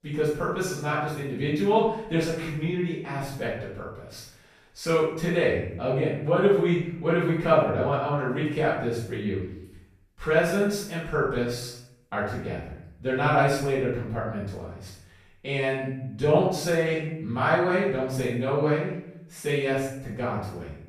because purpose is not just individual, there's a community aspect to purpose. So, today, again, what have we, what have we covered? I wanna I want recap this for you presence and purpose are together. They're not isolated or compartmentalized. And don't say my way, don't say no way, say yes to God's way.